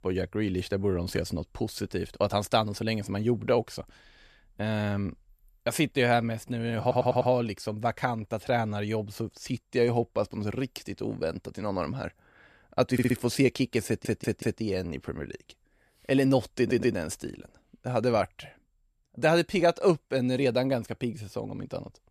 på Jack Reelish, där borde de se som något positivt Och att han stannade så länge som han gjorde också Jag sitter ju här mest nu och jag har liksom vakanta tränarjobb Så sitter jag ju hoppas på något riktigt oväntat i någon av de här Att vi får se kicket sätt igen i Premier League Eller något i den stilen Det hade varit Det hade piggat upp en redan ganska pigg säsong om inte annat